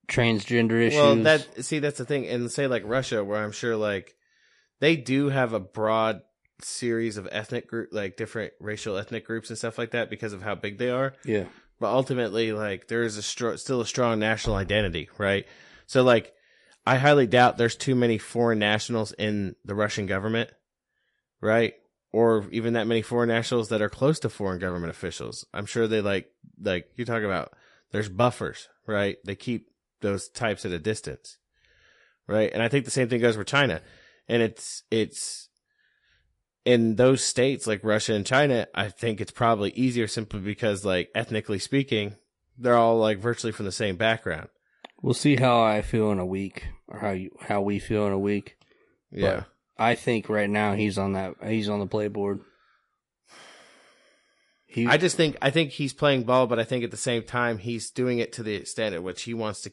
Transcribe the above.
transgender issues. Well, that see, that's the thing. And say like Russia, where I'm sure like they do have a broad series of ethnic group, like different racial ethnic groups and stuff like that, because of how big they are. Yeah, but ultimately, like there is a str- still a strong national identity, right? So like. I highly doubt there's too many foreign nationals in the Russian government, right? Or even that many foreign nationals that are close to foreign government officials. I'm sure they like like you talk about there's buffers, right? They keep those types at a distance. Right? And I think the same thing goes for China. And it's it's in those states like Russia and China, I think it's probably easier simply because like ethnically speaking, they're all like virtually from the same background we'll see how i feel in a week or how you, how we feel in a week yeah but i think right now he's on that he's on the play board he, i just think i think he's playing ball but i think at the same time he's doing it to the extent at which he wants to